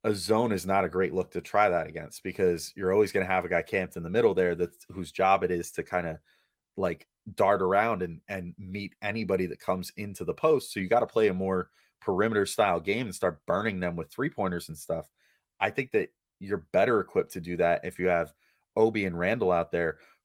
a zone is not a great look to try that against because you're always gonna have a guy camped in the middle there that's whose job it is to kind of like dart around and and meet anybody that comes into the post so you gotta play a more perimeter style game and start burning them with three pointers and stuff i think that you're better equipped to do that if you have Obi and Randall out there,